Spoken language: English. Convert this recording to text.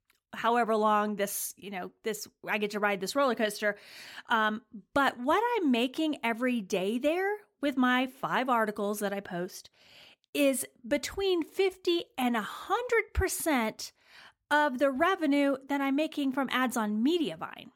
however long this you know this i get to ride this roller coaster um but what i'm making every day there with my five articles that i post is between 50 and 100 percent of the revenue that i'm making from ads on mediavine